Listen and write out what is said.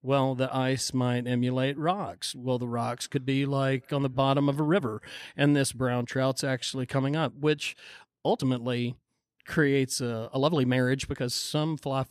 well the ice might emulate rocks well the rocks could be like on the bottom of a river and this brown trout's actually coming up which ultimately Creates a, a lovely marriage because some fly